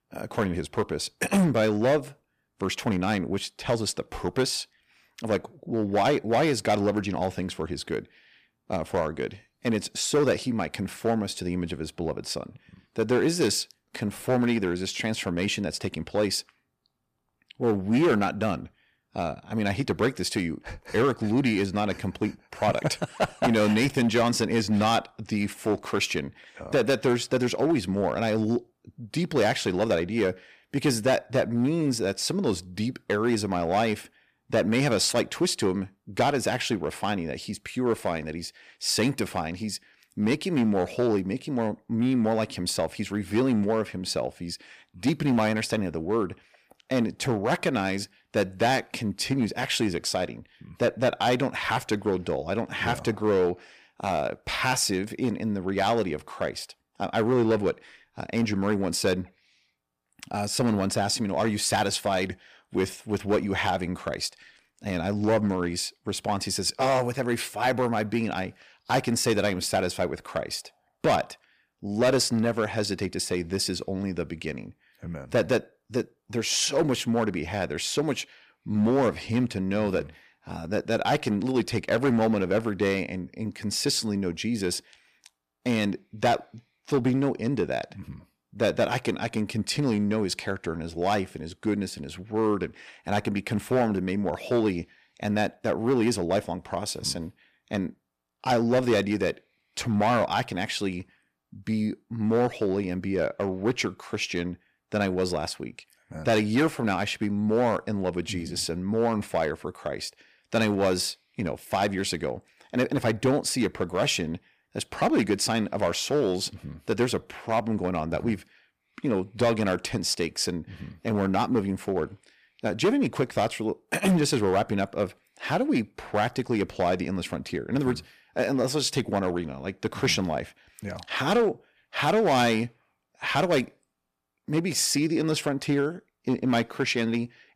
according to his purpose. but I love verse 29, which tells us the purpose of like, well, why, why is God leveraging all things for his good, uh, for our good? And it's so that he might conform us to the image of his beloved son, that there is this conformity, there is this transformation that's taking place where we are not done. Uh, I mean, I hate to break this to you, Eric Ludi is not a complete product. you know, Nathan Johnson is not the full Christian. Oh. That that there's that there's always more, and I l- deeply actually love that idea because that that means that some of those deep areas of my life that may have a slight twist to them, God is actually refining that, He's purifying that, He's sanctifying, He's making me more holy, making more me more like Himself. He's revealing more of Himself. He's deepening my understanding of the Word, and to recognize. That that continues actually is exciting. That that I don't have to grow dull. I don't have yeah. to grow uh, passive in in the reality of Christ. I, I really love what uh, Andrew Murray once said. Uh, someone once asked him, "You know, are you satisfied with with what you have in Christ?" And I love Murray's response. He says, "Oh, with every fiber of my being, I I can say that I am satisfied with Christ." But let us never hesitate to say, "This is only the beginning." Amen. That that that there's so much more to be had there's so much more of him to know that, uh, that, that i can literally take every moment of every day and, and consistently know jesus and that there'll be no end to that. Mm-hmm. that that i can i can continually know his character and his life and his goodness and his word and, and i can be conformed and made more holy and that that really is a lifelong process mm-hmm. and and i love the idea that tomorrow i can actually be more holy and be a, a richer christian than i was last week Man. that a year from now i should be more in love with jesus mm-hmm. and more in fire for christ than i was you know five years ago and if, and if i don't see a progression that's probably a good sign of our souls mm-hmm. that there's a problem going on that mm-hmm. we've you know dug in our tent stakes and mm-hmm. and we're not moving forward now, do you have any quick thoughts for little, just as we're wrapping up of how do we practically apply the endless frontier in other mm-hmm. words and let's just take one arena like the christian mm-hmm. life yeah how do how do i how do i maybe see the endless frontier in, in my christianity